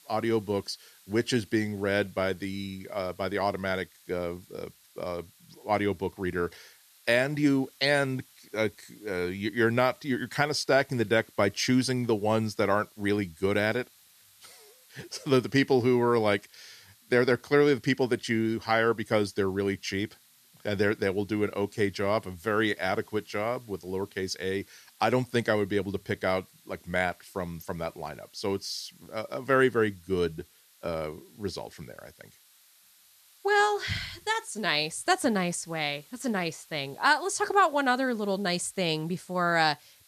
audiobooks which is being read by the uh, by the automatic uh, uh, uh audiobook reader and you and uh, uh, you, you're not you're, you're kind of stacking the deck by choosing the ones that aren't really good at it so that the people who are like they're they're clearly the people that you hire because they're really cheap and they're they will do an okay job a very adequate job with a lowercase a I don't think I would be able to pick out like matt from from that lineup so it's a, a very very good uh result from there I think. Well, that's nice. That's a nice way. That's a nice thing. Uh, let's talk about one other little nice thing before uh,